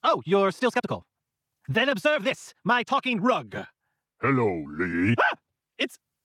oh, you're still skeptical. Then observe this, my talking rug. Hello, Lee. Ah! It's